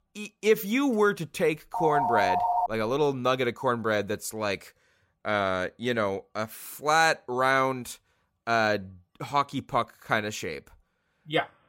If you were to take cornbread, like a little nugget of cornbread that's like, uh, you know, a flat, round uh, hockey puck kind of shape. Yeah.